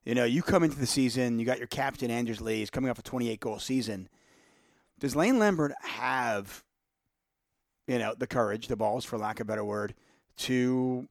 You know, you come into the season, you got your captain, Andrews Lee, he's coming off a 28 goal season. Does Lane Lambert have, you know, the courage, the balls, for lack of a better word, to